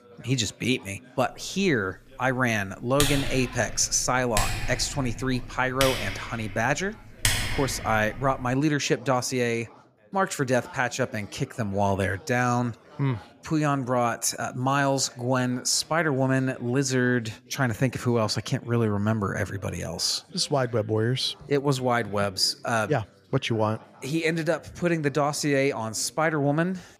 he just beat me. But here I ran Logan, Apex, Psylocke, X23, Pyro, and Honey Badger. Of course, I brought my leadership dossier, March for Death, patch up, and kick them while they're down. Mm. Puyan brought uh, Miles, Gwen, Spider Woman, Lizard. Trying to think of who else. I can't really remember everybody else. Just Wide Web Warriors. It was Wide Webs. Uh, yeah, what you want. He ended up putting the dossier on Spider Woman,